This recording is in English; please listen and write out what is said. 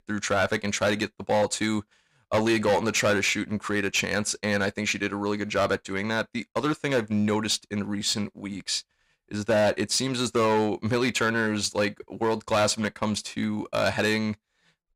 through traffic and try to get the ball to leah galton to try to shoot and create a chance and i think she did a really good job at doing that the other thing i've noticed in recent weeks is that it seems as though millie turner's like world class when it comes to uh, heading